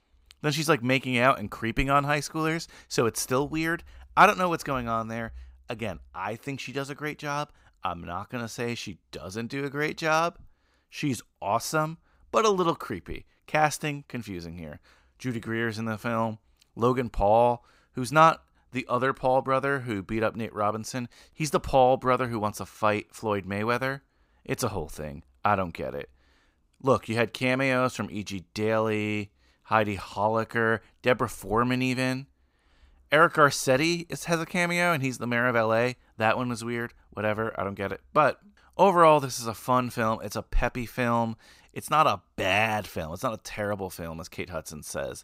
then she's like making out and creeping on high schoolers. So it's still weird. I don't know what's going on there. Again, I think she does a great job. I'm not going to say she doesn't do a great job. She's awesome, but a little creepy. Casting, confusing here. Judy Greer's in the film. Logan Paul, who's not the other Paul brother who beat up Nate Robinson, he's the Paul brother who wants to fight Floyd Mayweather. It's a whole thing. I don't get it. Look, you had cameos from E.G. Daly, Heidi Hollicker, Deborah Foreman, even. Eric Garcetti is, has a cameo and he's the mayor of LA. That one was weird. Whatever. I don't get it. But overall, this is a fun film. It's a peppy film. It's not a bad film. It's not a terrible film, as Kate Hudson says.